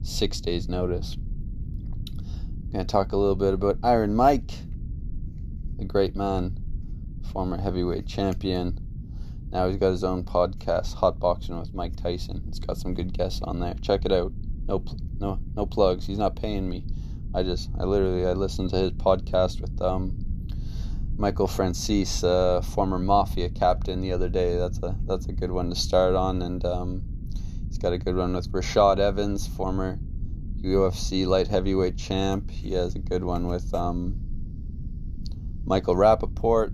six days' notice. Gonna talk a little bit about Iron Mike, the great man, former heavyweight champion. Now he's got his own podcast, Hot Boxing with Mike Tyson. he has got some good guests on there. Check it out. No, no, no plugs. He's not paying me. I just, I literally, I listened to his podcast with um Michael Francis, uh former mafia captain. The other day, that's a that's a good one to start on. And um, he's got a good one with Rashad Evans, former. UFC light heavyweight champ. He has a good one with um Michael Rapaport.